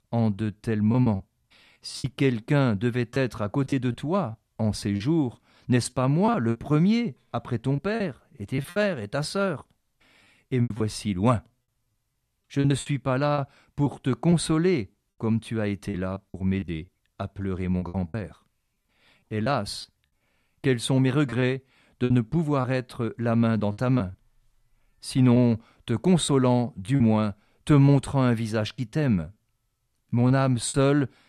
en de tels moments. Si quelqu'un devait être à côté de toi en ces jours, n'est ce pas moi le premier après ton père, et tes frères, et ta sœur? Et me voici loin. Je ne suis pas là pour te consoler comme tu as été là pour m'aider à pleurer mon grand père. Hélas. Quels sont mes regrets de ne pouvoir être la main dans ta main? Sinon, te consolant, du moins, te montrant un visage qui t'aime. Mon âme seule